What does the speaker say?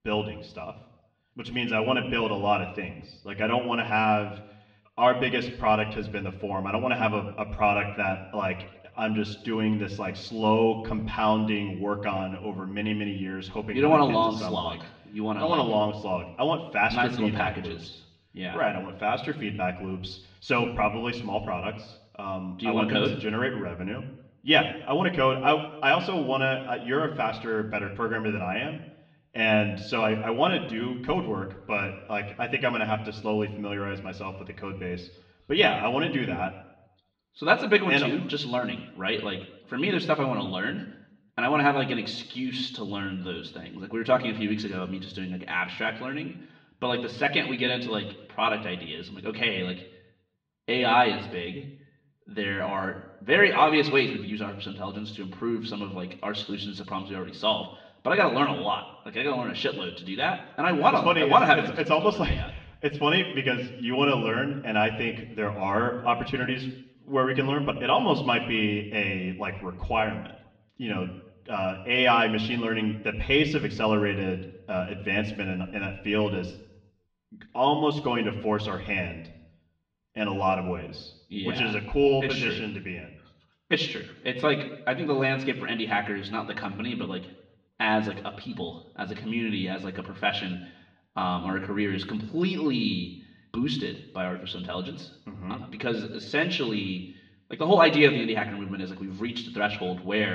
building stuff, which means I want to build a lot of things. Like, I don't want to have. Our biggest product has been the form. I don't want to have a, a product that like I'm just doing this like slow compounding work on over many many years, hoping you don't want a long slog. You want I want a long slog. I want faster nice feedback packages. loops. Yeah, right. I want faster feedback loops. So probably small products. Um, Do you I want to to generate revenue? Yeah, I want to code. I I also want to. Uh, you're a faster, better programmer than I am and so i, I want to do code work but like i think i'm going to have to slowly familiarize myself with the code base but yeah i want to do that so that's a big one and, too just learning right like for me there's stuff i want to learn and i want to have like an excuse to learn those things like we were talking a few weeks ago about me just doing like abstract learning but like the second we get into like product ideas i'm like okay like ai is big there are very obvious ways we could use artificial intelligence to improve some of like our solutions to problems we already solve, but I got to learn a lot. Like I got to learn a shitload to do that, and I want an to. have It's almost learn like an AI. it's funny because you want to learn, and I think there are opportunities where we can learn, but it almost might be a like requirement. You know, uh, AI, machine learning, the pace of accelerated uh, advancement in, in that field is almost going to force our hand. In a lot of ways, yeah. which is a cool it's position true. to be in. It's true. It's like I think the landscape for indie hackers—not the company, but like as like a people, as a community, as like a profession um, or a career—is completely boosted by artificial intelligence. Mm-hmm. Uh, because essentially, like the whole idea of the indie hacker movement is like we've reached a threshold